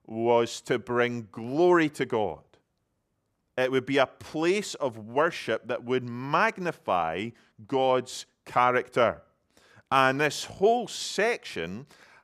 was to bring glory to God. It would be a place of worship that would magnify God's character. And this whole section